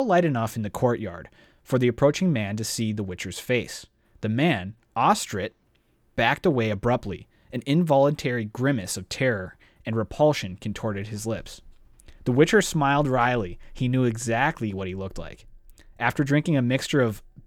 light enough in the courtyard for the approaching man to see the witcher's face. The man, ostrich, Backed away abruptly, an involuntary grimace of terror and repulsion contorted his lips. The Witcher smiled wryly. He knew exactly what he looked like. After drinking a mixture of